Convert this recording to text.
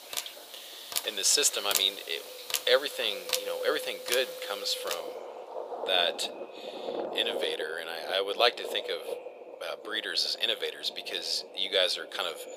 in the system i mean it, everything you know everything good comes from that innovator and i i would like to think of uh, breeders as innovators because you guys are kind of